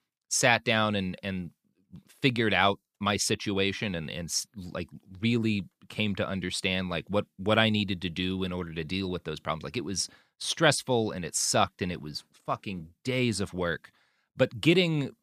sat down and and figured out my situation and and like really came to understand like what what i needed to do in order to deal with those problems like it was stressful and it sucked and it was fucking days of work but getting